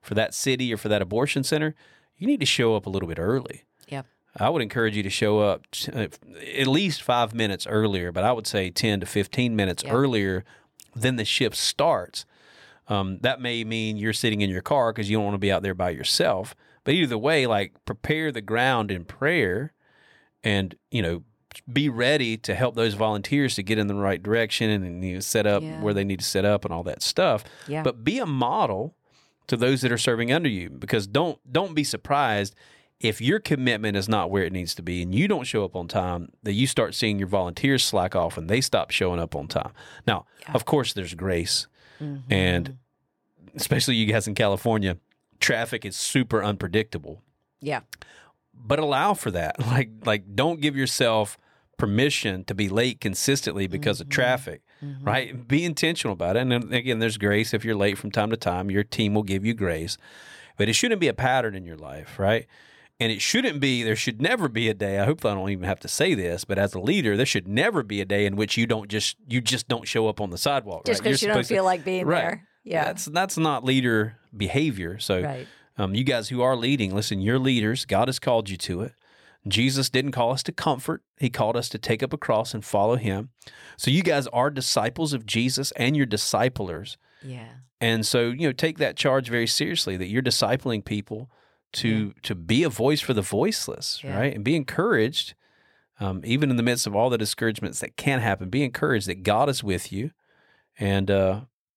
for that city or for that abortion center, you need to show up a little bit early. Yeah, I would encourage you to show up t- at least five minutes earlier, but I would say ten to fifteen minutes yep. earlier than the ship starts. Um, that may mean you're sitting in your car because you don't want to be out there by yourself. But either way, like prepare the ground in prayer, and you know, be ready to help those volunteers to get in the right direction and you know, set up yeah. where they need to set up and all that stuff. Yeah. But be a model to those that are serving under you because don't don't be surprised if your commitment is not where it needs to be and you don't show up on time that you start seeing your volunteers slack off and they stop showing up on time. Now, yeah. of course, there's grace. Mm-hmm. and especially you guys in California traffic is super unpredictable yeah but allow for that like like don't give yourself permission to be late consistently because mm-hmm. of traffic mm-hmm. right be intentional about it and then, again there's grace if you're late from time to time your team will give you grace but it shouldn't be a pattern in your life right and it shouldn't be, there should never be a day. I hope that I don't even have to say this, but as a leader, there should never be a day in which you don't just, you just don't show up on the sidewalk. Just because right? you don't feel to, like being right. there. Yeah. That's, that's not leader behavior. So, right. um, you guys who are leading, listen, you're leaders. God has called you to it. Jesus didn't call us to comfort, He called us to take up a cross and follow Him. So, you guys are disciples of Jesus and your disciplers. Yeah. And so, you know, take that charge very seriously that you're discipling people. To yeah. to be a voice for the voiceless, yeah. right, and be encouraged, um, even in the midst of all the discouragements that can happen, be encouraged that God is with you, and uh,